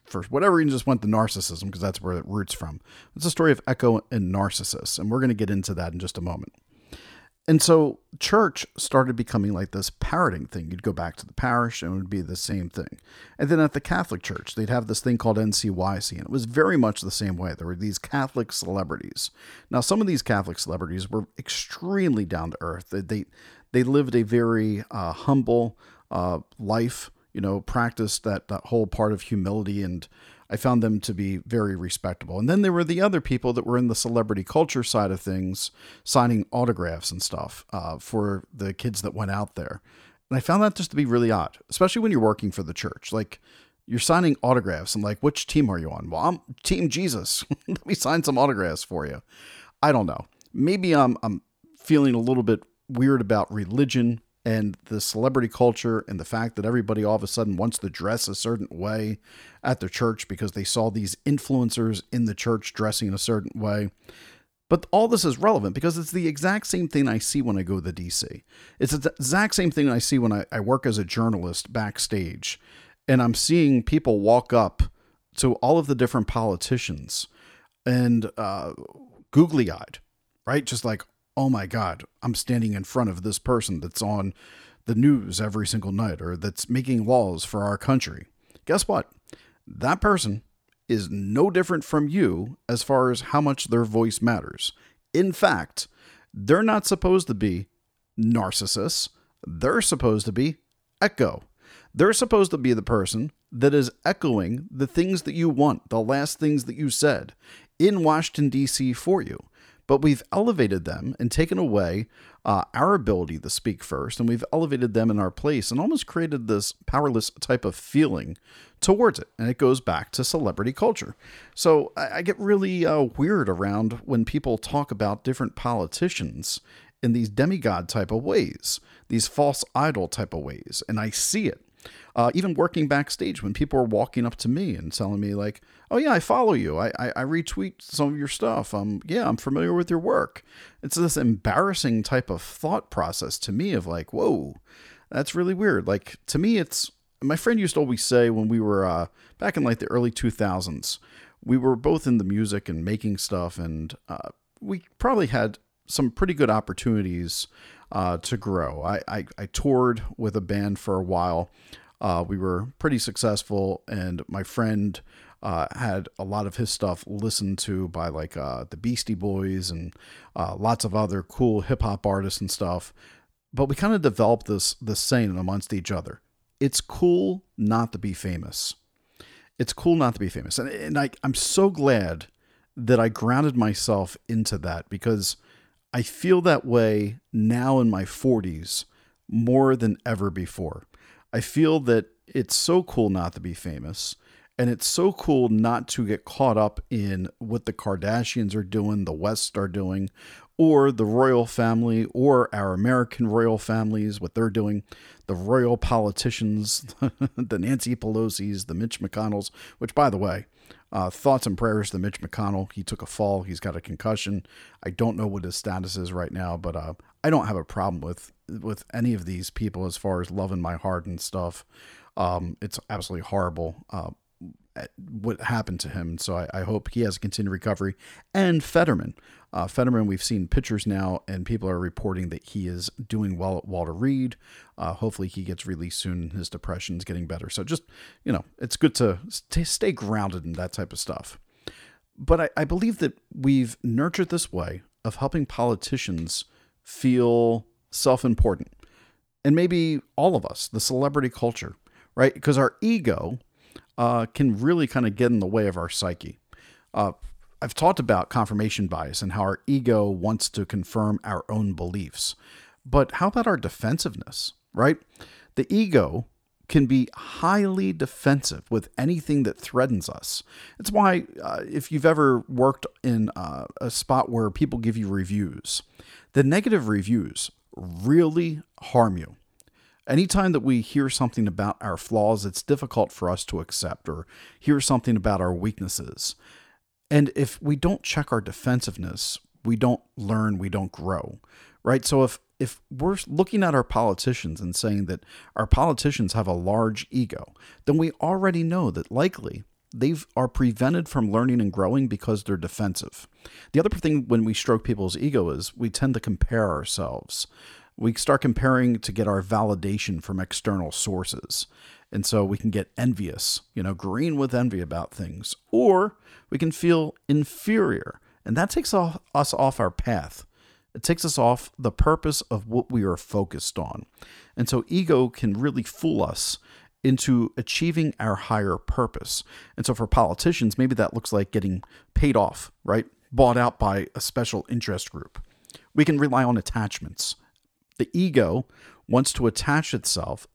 first, whatever, you just went to narcissism because that's where it roots from. It's a story of Echo and Narcissists, and we're going to get into that in just a moment. And so, church started becoming like this parroting thing. You'd go back to the parish and it would be the same thing. And then at the Catholic Church, they'd have this thing called NCYC, and it was very much the same way. There were these Catholic celebrities. Now, some of these Catholic celebrities were extremely down to earth, they, they, they lived a very uh, humble uh, life you know practiced that, that whole part of humility and i found them to be very respectable and then there were the other people that were in the celebrity culture side of things signing autographs and stuff uh, for the kids that went out there and i found that just to be really odd especially when you're working for the church like you're signing autographs and like which team are you on well i'm team jesus let me sign some autographs for you i don't know maybe i'm, I'm feeling a little bit weird about religion and the celebrity culture and the fact that everybody all of a sudden wants to dress a certain way at the church because they saw these influencers in the church dressing a certain way but all this is relevant because it's the exact same thing i see when i go to the dc it's the exact same thing i see when i, I work as a journalist backstage and i'm seeing people walk up to all of the different politicians and uh, googly-eyed right just like Oh my god, I'm standing in front of this person that's on the news every single night or that's making laws for our country. Guess what? That person is no different from you as far as how much their voice matters. In fact, they're not supposed to be narcissists, they're supposed to be echo. They're supposed to be the person that is echoing the things that you want, the last things that you said in Washington DC for you. But we've elevated them and taken away uh, our ability to speak first, and we've elevated them in our place and almost created this powerless type of feeling towards it. And it goes back to celebrity culture. So I, I get really uh, weird around when people talk about different politicians in these demigod type of ways, these false idol type of ways. And I see it uh, even working backstage when people are walking up to me and telling me, like, Oh yeah, I follow you. I I, I retweet some of your stuff. Um, yeah, I'm familiar with your work. It's this embarrassing type of thought process to me of like, whoa, that's really weird. Like to me, it's my friend used to always say when we were uh, back in like the early 2000s, we were both in the music and making stuff, and uh, we probably had some pretty good opportunities uh, to grow. I, I I toured with a band for a while. Uh, we were pretty successful, and my friend. Uh, had a lot of his stuff listened to by like uh, the Beastie Boys and uh, lots of other cool hip hop artists and stuff. But we kind of developed this this saying amongst each other: "It's cool not to be famous." It's cool not to be famous, and, and I, I'm so glad that I grounded myself into that because I feel that way now in my forties more than ever before. I feel that it's so cool not to be famous. And it's so cool not to get caught up in what the Kardashians are doing, the West are doing, or the royal family, or our American royal families, what they're doing, the royal politicians, the Nancy Pelosi's, the Mitch McConnell's, which by the way, uh, thoughts and prayers to Mitch McConnell. He took a fall, he's got a concussion. I don't know what his status is right now, but uh I don't have a problem with with any of these people as far as loving my heart and stuff. Um, it's absolutely horrible. Uh at what happened to him. So I, I hope he has a continued recovery. And Fetterman. Uh, Fetterman, we've seen pictures now, and people are reporting that he is doing well at Walter Reed. Uh, hopefully he gets released soon. His depression is getting better. So just, you know, it's good to, to stay grounded in that type of stuff. But I, I believe that we've nurtured this way of helping politicians feel self important. And maybe all of us, the celebrity culture, right? Because our ego. Uh, can really kind of get in the way of our psyche. Uh, I've talked about confirmation bias and how our ego wants to confirm our own beliefs, but how about our defensiveness, right? The ego can be highly defensive with anything that threatens us. That's why uh, if you've ever worked in uh, a spot where people give you reviews, the negative reviews really harm you. Anytime that we hear something about our flaws, it's difficult for us to accept or hear something about our weaknesses. And if we don't check our defensiveness, we don't learn, we don't grow, right? So if if we're looking at our politicians and saying that our politicians have a large ego, then we already know that likely they are prevented from learning and growing because they're defensive. The other thing when we stroke people's ego is we tend to compare ourselves. We start comparing to get our validation from external sources. And so we can get envious, you know, green with envy about things, or we can feel inferior. And that takes off us off our path. It takes us off the purpose of what we are focused on. And so ego can really fool us into achieving our higher purpose. And so for politicians, maybe that looks like getting paid off, right? Bought out by a special interest group. We can rely on attachments. The ego wants to attach itself